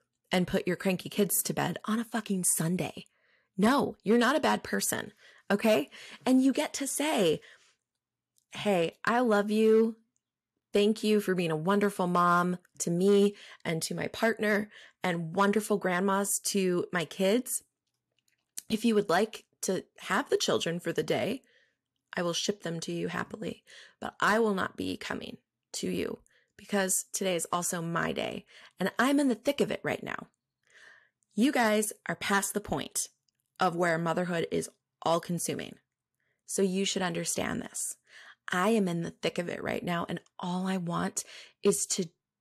and put your cranky kids to bed on a fucking Sunday. No, you're not a bad person. Okay. And you get to say, Hey, I love you. Thank you for being a wonderful mom to me and to my partner, and wonderful grandmas to my kids. If you would like to have the children for the day, I will ship them to you happily. But I will not be coming to you because today is also my day, and I'm in the thick of it right now. You guys are past the point of where motherhood is all consuming. So you should understand this. I am in the thick of it right now and all I want is to